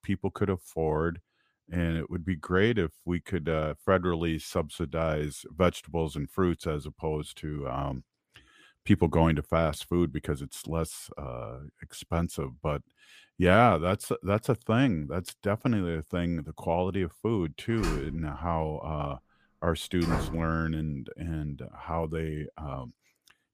people could afford. And it would be great if we could uh, federally subsidize vegetables and fruits as opposed to. um, people going to fast food because it's less uh, expensive but yeah that's that's a thing that's definitely a thing the quality of food too and how uh, our students learn and and how they um,